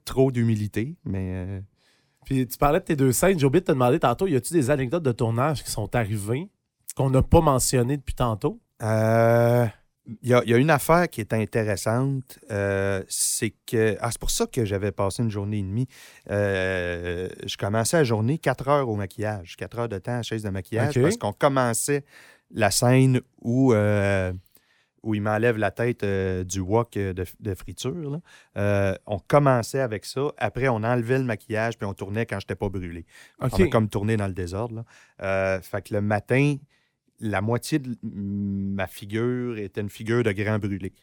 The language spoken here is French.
trop d'humilité, mais. Euh... Puis tu parlais de tes deux scènes. J'ai oublié de te demander tantôt, y a-t-il des anecdotes de tournage qui sont arrivées qu'on n'a pas mentionnées depuis tantôt? Il euh, y, y a une affaire qui est intéressante. Euh, c'est que. Ah, c'est pour ça que j'avais passé une journée et demie. Euh, je commençais la journée quatre heures au maquillage, quatre heures de temps à chaise de maquillage, okay. parce qu'on commençait la scène où. Euh, où il m'enlève la tête euh, du wok de, f- de friture. Là. Euh, on commençait avec ça. Après, on enlevait le maquillage, puis on tournait quand je n'étais pas brûlé. Okay. On fait comme tourner dans le désordre. Là. Euh, fait que le matin, la moitié de ma figure était une figure de grand brûlé. Euh,